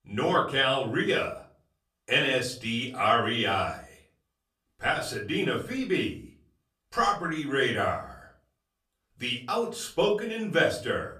NorCal RIA NSDREI Pasadena Phoebe Property Radar The Outspoken Investor